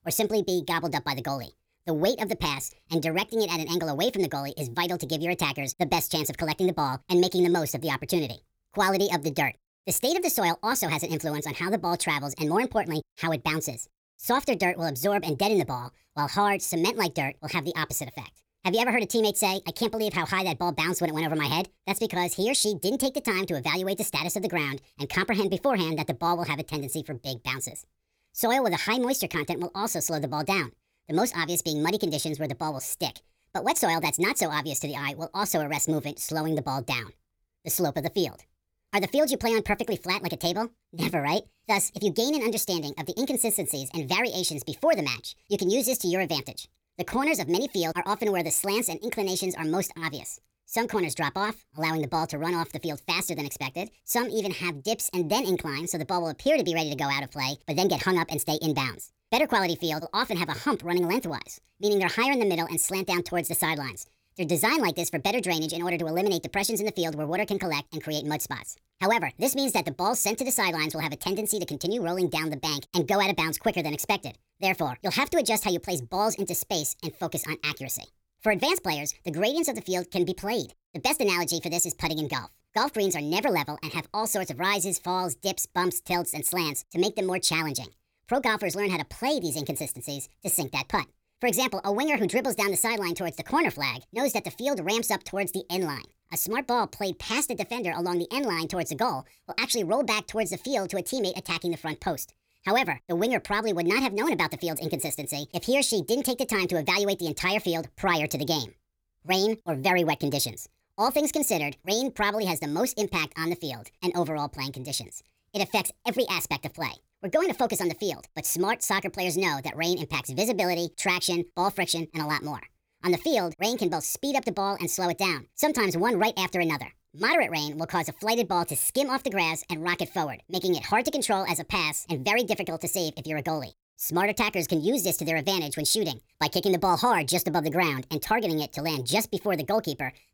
or simply be gobbled up by the goalie the weight of the pass and directing it at an angle away from the goalie is vital to give your attackers the best chance of collecting the ball and making the most of the opportunity quality of the dirt the state of the soil also has an influence on how the ball travels and more importantly how it bounces softer dirt will absorb and deaden the ball while hard, cement like dirt will have the opposite effect. Have you ever heard a teammate say, I can't believe how high that ball bounced when it went over my head? That's because he or she didn't take the time to evaluate the status of the ground and comprehend beforehand that the ball will have a tendency for big bounces. Soil with a high moisture content will also slow the ball down, the most obvious being muddy conditions where the ball will stick. But wet soil that's not so obvious to the eye will also arrest movement, slowing the ball down. The slope of the field. Are the fields you play on perfectly flat like a table? Never, right? Thus, if you gain an understanding of the inconsistencies and variations before the match, you can use this to your advantage. The corners of many fields are often where the slants and inclinations are most obvious. Some corners drop off. Allowing the ball to run off the field faster than expected. Some even have dips and then incline so the ball will appear to be ready to go out of play, but then get hung up and stay in bounds. Better quality fields will often have a hump running lengthwise, meaning they're higher in the middle and slant down towards the sidelines. They're designed like this for better drainage in order to eliminate depressions in the field where water can collect and create mud spots. However, this means that the balls sent to the sidelines will have a tendency to continue rolling down the bank and go out of bounds quicker than expected. Therefore, you'll have to adjust how you place balls into space and focus on accuracy. For advanced players, the gradients of the field can be played. The best analogy for this is putting in golf. Golf greens are never level and have all sorts of rises, falls, dips, bumps, tilts, and slants to make them more challenging. Pro golfers learn how to play these inconsistencies to sink that putt. For example, a winger who dribbles down the sideline towards the corner flag knows that the field ramps up towards the end line. A smart ball played past a defender along the end line towards the goal will actually roll back towards the field to a teammate attacking the front post. However, the winger probably would not have known about the field's inconsistency if he or she didn't take the time to evaluate the entire field prior to the game. Rain or very wet conditions. All things considered, rain probably has the most impact on the field and overall playing conditions. It affects every aspect of play. We're going to focus on the field, but smart soccer players know that rain impacts visibility, traction, ball friction, and a lot more. On the field, rain can both speed up the ball and slow it down, sometimes one right after another. Moderate rain will cause a flighted ball to skim off the grass and rocket forward, making it hard to control as a pass and very difficult to save if you're a goalie. Smart attackers can use this to their advantage when shooting. By kicking the ball hard just above the ground and targeting it to land just before the goalkeeper,